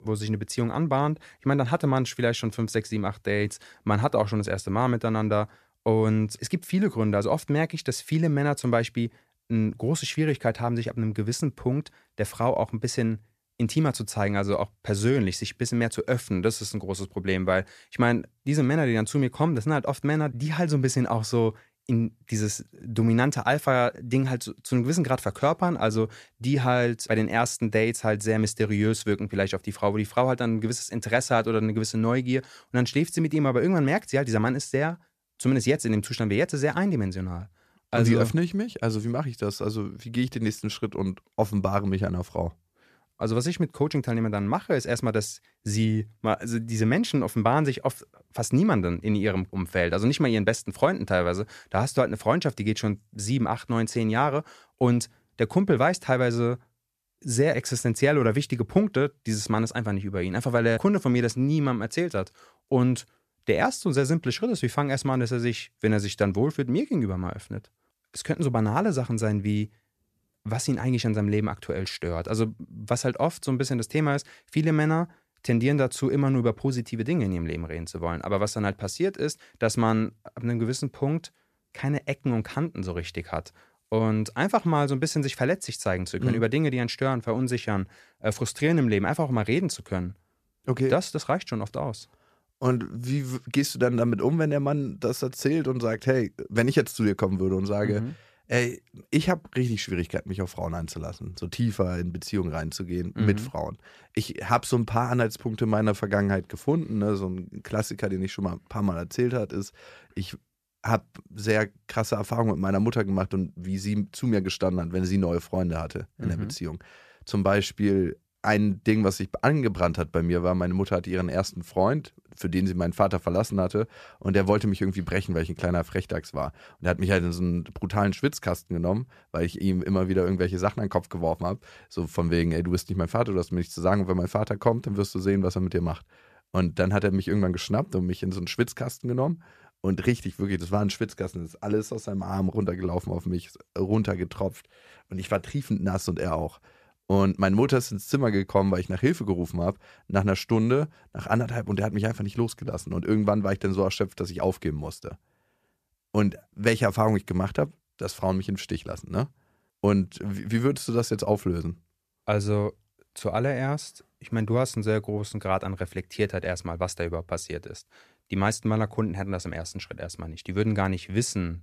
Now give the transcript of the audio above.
wo sich eine Beziehung anbahnt, ich meine, dann hatte man vielleicht schon fünf, sechs, sieben, acht Dates. Man hat auch schon das erste Mal miteinander. Und es gibt viele Gründe. Also oft merke ich, dass viele Männer zum Beispiel eine große Schwierigkeit haben, sich ab einem gewissen Punkt der Frau auch ein bisschen intimer zu zeigen, also auch persönlich, sich ein bisschen mehr zu öffnen. Das ist ein großes Problem, weil ich meine, diese Männer, die dann zu mir kommen, das sind halt oft Männer, die halt so ein bisschen auch so in dieses dominante Alpha Ding halt zu, zu einem gewissen Grad verkörpern. Also die halt bei den ersten Dates halt sehr mysteriös wirken, vielleicht auf die Frau, wo die Frau halt dann ein gewisses Interesse hat oder eine gewisse Neugier. Und dann schläft sie mit ihm, aber irgendwann merkt sie halt, dieser Mann ist sehr, zumindest jetzt in dem Zustand, wie jetzt, sehr eindimensional. Also und wie öffne ich mich? Also wie mache ich das? Also wie gehe ich den nächsten Schritt und offenbare mich einer Frau? Also, was ich mit Coaching-Teilnehmern dann mache, ist erstmal, dass sie, also diese Menschen offenbaren sich oft fast niemanden in ihrem Umfeld, also nicht mal ihren besten Freunden teilweise. Da hast du halt eine Freundschaft, die geht schon sieben, acht, neun, zehn Jahre. Und der Kumpel weiß teilweise sehr existenzielle oder wichtige Punkte dieses Mannes einfach nicht über ihn, einfach weil der Kunde von mir das niemandem erzählt hat. Und der erste und sehr simple Schritt ist, wir fangen erstmal an, dass er sich, wenn er sich dann wohlfühlt, mir gegenüber mal öffnet. Es könnten so banale Sachen sein wie, was ihn eigentlich an seinem Leben aktuell stört. Also, was halt oft so ein bisschen das Thema ist, viele Männer tendieren dazu immer nur über positive Dinge in ihrem Leben reden zu wollen, aber was dann halt passiert ist, dass man ab einem gewissen Punkt keine Ecken und Kanten so richtig hat und einfach mal so ein bisschen sich verletzlich zeigen zu können, mhm. über Dinge, die einen stören, verunsichern, frustrieren im Leben einfach auch mal reden zu können. Okay, das das reicht schon oft aus. Und wie gehst du dann damit um, wenn der Mann das erzählt und sagt, hey, wenn ich jetzt zu dir kommen würde und sage, mhm. Ey, ich habe richtig Schwierigkeit, mich auf Frauen einzulassen, so tiefer in Beziehungen reinzugehen mhm. mit Frauen. Ich habe so ein paar Anhaltspunkte meiner Vergangenheit gefunden. Ne? So ein Klassiker, den ich schon mal ein paar Mal erzählt habe, ist, ich habe sehr krasse Erfahrungen mit meiner Mutter gemacht und wie sie zu mir gestanden hat, wenn sie neue Freunde hatte in der mhm. Beziehung. Zum Beispiel. Ein Ding, was sich angebrannt hat bei mir, war, meine Mutter hatte ihren ersten Freund, für den sie meinen Vater verlassen hatte. Und der wollte mich irgendwie brechen, weil ich ein kleiner Frechdachs war. Und er hat mich halt in so einen brutalen Schwitzkasten genommen, weil ich ihm immer wieder irgendwelche Sachen an den Kopf geworfen habe. So von wegen, ey, du bist nicht mein Vater, du hast mir nichts zu sagen. Und wenn mein Vater kommt, dann wirst du sehen, was er mit dir macht. Und dann hat er mich irgendwann geschnappt und mich in so einen Schwitzkasten genommen. Und richtig, wirklich, das war ein Schwitzkasten. Das ist alles aus seinem Arm runtergelaufen auf mich, runtergetropft. Und ich war triefend nass und er auch. Und meine Mutter ist ins Zimmer gekommen, weil ich nach Hilfe gerufen habe. Nach einer Stunde, nach anderthalb, und er hat mich einfach nicht losgelassen. Und irgendwann war ich dann so erschöpft, dass ich aufgeben musste. Und welche Erfahrung ich gemacht habe, dass Frauen mich im Stich lassen. Ne? Und wie würdest du das jetzt auflösen? Also zuallererst, ich meine, du hast einen sehr großen Grad an Reflektiertheit erstmal, was da überhaupt passiert ist. Die meisten meiner Kunden hätten das im ersten Schritt erstmal nicht. Die würden gar nicht wissen,